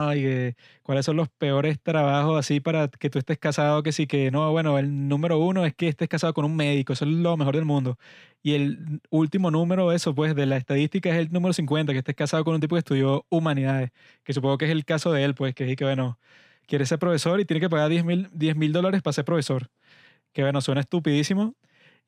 y que, ¿cuáles son los peores trabajos así para que tú estés casado? Que sí, que no, bueno, el número uno es que estés casado con un médico, eso es lo mejor del mundo. Y el último número, eso, pues, de la estadística es el número 50, que estés casado con un tipo de estudio humanidades, que supongo que es el caso de él, pues, que es que, bueno, quiere ser profesor y tiene que pagar 10 mil dólares para ser profesor. Que, bueno, suena estupidísimo.